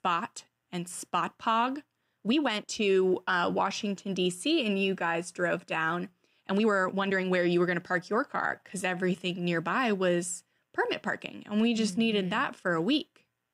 and spot pog. We went to uh, Washington, D.C., and you guys drove down, and we were wondering where you were going to park your car because everything nearby was permit parking, and we just mm-hmm. needed that for a week.